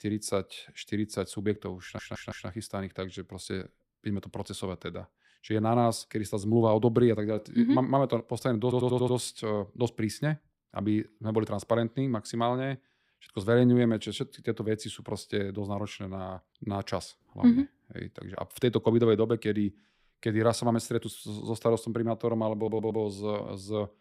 40 subjektov už nachystaných, takže proste ideme to procesovať teda. Čiže je na nás, kedy sa zmluva o dobrý a tak ďalej. Mm-hmm. Máme to postavené dosť, dosť prísne, aby sme boli transparentní maximálne, všetko zverejňujeme, všetky tieto veci sú proste dosť náročné na, na čas hlavne. Mm. Ej, takže, a v tejto COVIDovej dobe, kedy, kedy raz sa máme stretu so, so starostom primátorom, alebo s